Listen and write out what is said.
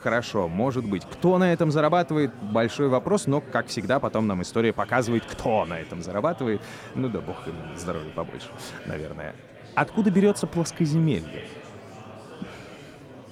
хорошо, может быть. Кто на этом зарабатывает, большой вопрос, но, как всегда, потом нам история показывает, кто на этом зарабатывает. Ну да бог им здоровья побольше, наверное. Откуда берется плоскоземелье?